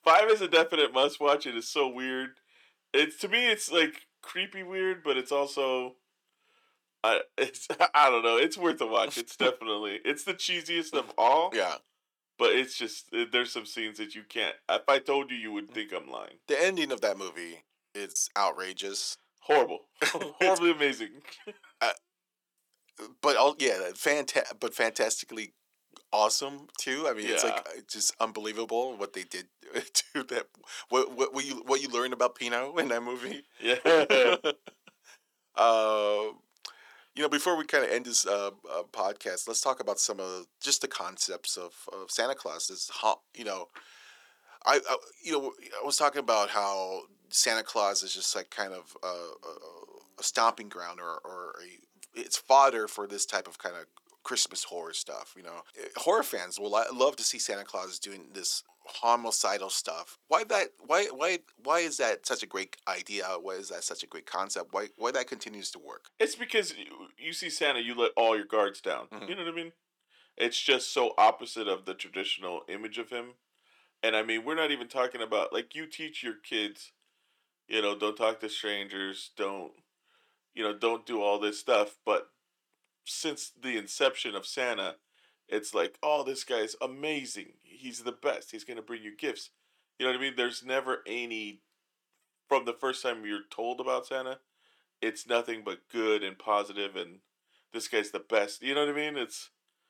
five is a definite must-watch. It is so weird. It's to me, it's like creepy weird, but it's also I it's I don't know. It's worth a watch. It's definitely it's the cheesiest of all. Yeah. But it's just there's some scenes that you can't if I told you you would mm-hmm. think I'm lying. The ending of that movie is outrageous. Horrible. Horribly amazing. I, but all, yeah, fanta- But fantastically awesome too. I mean, yeah. it's like just unbelievable what they did to that. What what were you what you learned about Pinot in that movie? Yeah. uh, you know, before we kind of end this uh, uh, podcast, let's talk about some of just the concepts of, of Santa Claus. Is how you know. I, I you know I was talking about how Santa Claus is just like kind of a, a, a stomping ground or, or a, it's fodder for this type of kind of Christmas horror stuff you know horror fans will love to see Santa Claus doing this homicidal stuff why that why why why is that such a great idea why is that such a great concept why why that continues to work it's because you, you see Santa you let all your guards down mm-hmm. you know what I mean it's just so opposite of the traditional image of him and i mean we're not even talking about like you teach your kids you know don't talk to strangers don't you know don't do all this stuff but since the inception of santa it's like oh this guy's amazing he's the best he's going to bring you gifts you know what i mean there's never any from the first time you're told about santa it's nothing but good and positive and this guy's the best you know what i mean it's